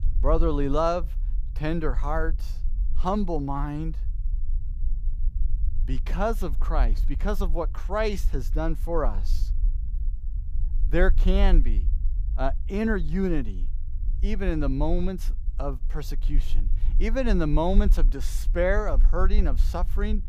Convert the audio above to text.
brotherly love tender hearts humble mind because of christ because of what christ has done for us there can be uh, inner unity even in the moments of persecution, even in the moments of despair, of hurting, of suffering.